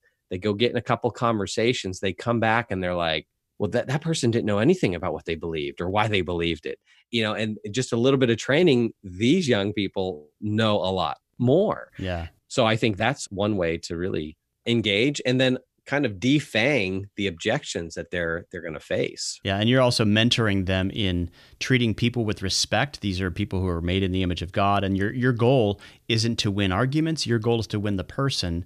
they go get in a couple conversations they come back and they're like well that that person didn't know anything about what they believed or why they believed it you know and just a little bit of training these young people know a lot more yeah so i think that's one way to really engage and then kind of defang the objections that they're they're gonna face yeah and you're also mentoring them in treating people with respect these are people who are made in the image of God and your your goal isn't to win arguments your goal is to win the person